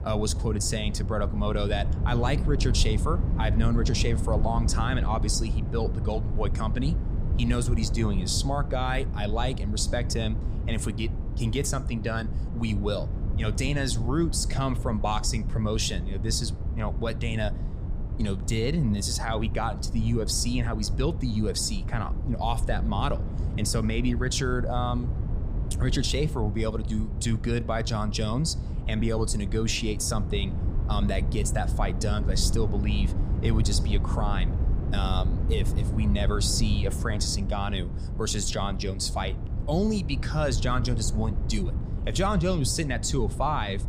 uh, was quoted saying to Brett Okamoto that I like Richard Schaefer. I've known Richard Schaefer for a long time, and obviously, he built the Golden Boy Company. He knows what he's doing. He's a smart guy. I like and respect him. And if we get can get something done, we will. You know, Dana's roots come from boxing promotion. You know, this is you know what Dana you know, did and this is how he got into the UFC and how he's built the UFC kind of you know off that model. And so maybe Richard um Richard Schaefer will be able to do do good by John Jones and be able to negotiate something um that gets that fight done. Cause I still believe it would just be a crime um if if we never see a Francis Ngannou versus John Jones fight only because John Jones just wouldn't do it. If John Jones was sitting at 205